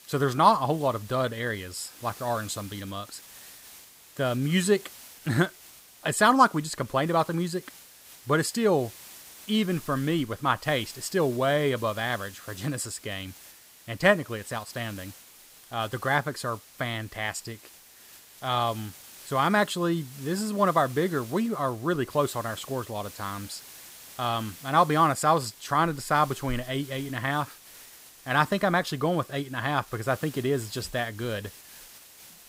so there's not a whole lot of dud areas like there are in some beat em ups. The music, it sounded like we just complained about the music, but it's still, even for me, with my taste, it's still way above average for a Genesis game. And technically, it's outstanding. Uh, the graphics are fantastic. Um, so I'm actually, this is one of our bigger, we are really close on our scores a lot of times. Um, and I'll be honest, I was trying to decide between eight, eight and a half. And I think I'm actually going with eight and a half because I think it is just that good.